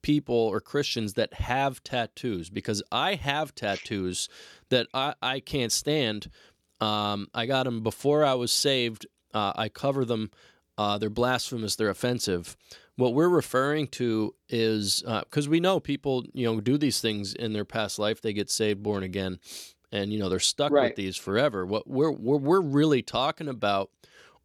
people or Christians that have tattoos because I have tattoos that I I can't stand. Um, I got them before I was saved. Uh, I cover them. Uh, they're blasphemous. They're offensive. What we're referring to is because uh, we know people, you know, do these things in their past life. They get saved, born again, and you know they're stuck right. with these forever. What we we're, we're, we're really talking about